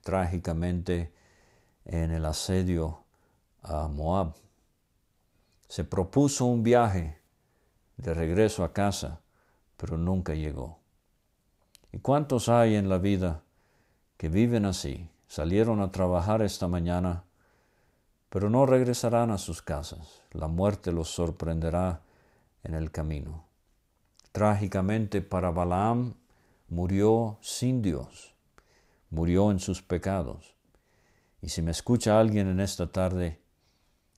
trágicamente en el asedio a Moab. Se propuso un viaje de regreso a casa, pero nunca llegó. ¿Y cuántos hay en la vida que viven así? Salieron a trabajar esta mañana, pero no regresarán a sus casas. La muerte los sorprenderá en el camino trágicamente para Balaam murió sin Dios, murió en sus pecados. Y si me escucha alguien en esta tarde,